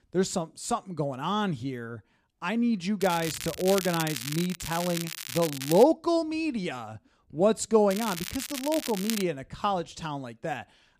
There's some something going on here. I need you guys to organize me telling the local media what's going on because the local media in a college town like that,